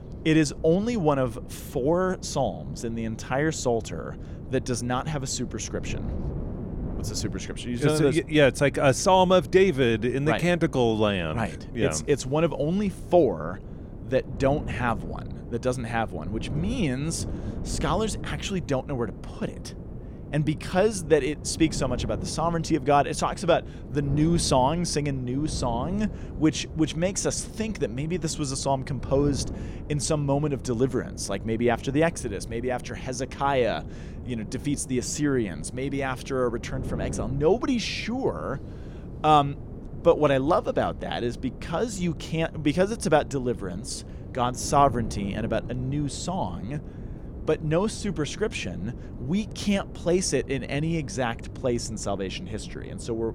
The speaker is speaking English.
It is only one of four psalms in the entire Psalter that does not have a superscription. What's the superscription? Yeah, it's like a Psalm of David in the right. Canticle Land. Right. Yeah. It's, it's one of only four that don't have one that doesn't have one, which means scholars actually don't know where to put it. And because that it speaks so much about the sovereignty of God, it talks about the new song, sing a new song, which which makes us think that maybe this was a psalm composed in some moment of deliverance, like maybe after the Exodus, maybe after Hezekiah, you know, defeats the Assyrians, maybe after a return from exile. Nobody's sure, um, but what I love about that is because you can't because it's about deliverance, God's sovereignty, and about a new song. But no superscription, we can't place it in any exact place in salvation history. And so we're,